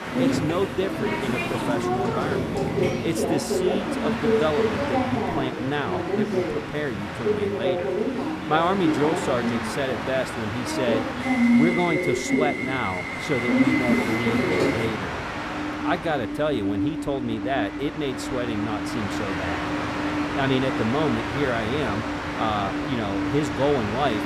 It's no different in a professional environment. It's the seeds of development that you plant now that will prepare you to win later my army drill sergeant said it best when he said we're going to sweat now so that we won't bleed later i gotta tell you when he told me that it made sweating not seem so bad. i mean at the moment here i am uh you know his goal in